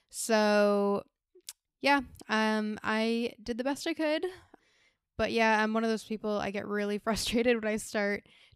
So, yeah, um I did the best I could. But yeah, I'm one of those people I get really frustrated when I start